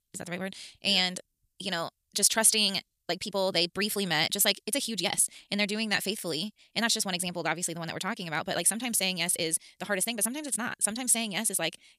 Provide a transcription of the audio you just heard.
that the right word? Yeah. And, you know, just trusting like people they briefly met, just like it's a huge yes. And they're doing that faithfully. And that's just one example, obviously, the one that we're talking about. But like sometimes saying yes is the hardest thing, but sometimes it's not. Sometimes saying yes is like,